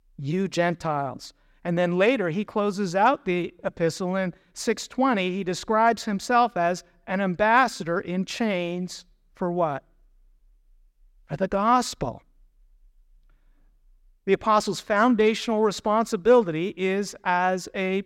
you gentiles and then later he closes out the epistle in 620 he describes himself as an ambassador in chains for what for the gospel the apostle's foundational responsibility is as a